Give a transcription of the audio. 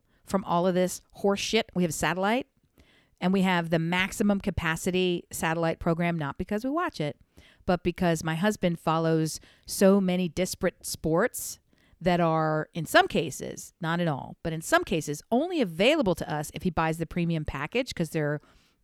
From all of this horseshit, we have a satellite, and we have the maximum capacity satellite program. Not because we watch it, but because my husband follows so many disparate sports that are, in some cases, not at all, but in some cases only available to us if he buys the premium package because